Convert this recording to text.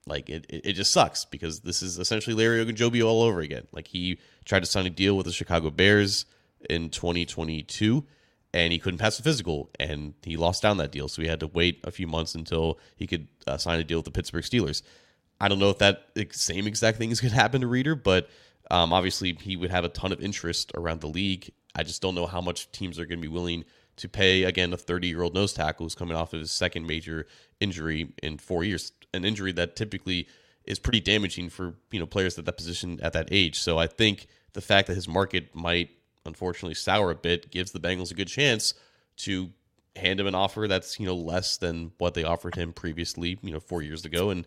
like it, it just sucks because this is essentially Larry jobio all over again. Like he tried to sign a deal with the Chicago Bears in 2022, and he couldn't pass a physical, and he lost down that deal. So he had to wait a few months until he could uh, sign a deal with the Pittsburgh Steelers. I don't know if that same exact thing is going to happen to Reeder, but um, obviously he would have a ton of interest around the league. I just don't know how much teams are going to be willing to pay again a thirty year old nose tackle who's coming off of his second major injury in four years, an injury that typically is pretty damaging for you know players at that, that position at that age. So I think the fact that his market might unfortunately sour a bit gives the Bengals a good chance to hand him an offer that's you know less than what they offered him previously, you know four years ago and